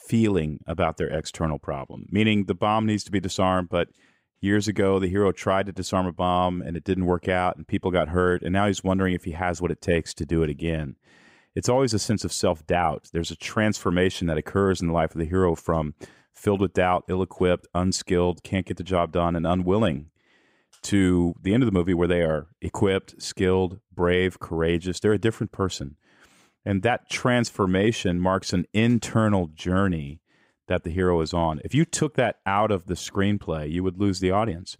feeling about their external problem, meaning the bomb needs to be disarmed. But years ago, the hero tried to disarm a bomb and it didn't work out and people got hurt. And now he's wondering if he has what it takes to do it again. It's always a sense of self doubt. There's a transformation that occurs in the life of the hero from filled with doubt, ill equipped, unskilled, can't get the job done, and unwilling to the end of the movie where they are equipped, skilled, brave, courageous. They're a different person. And that transformation marks an internal journey that the hero is on. If you took that out of the screenplay, you would lose the audience.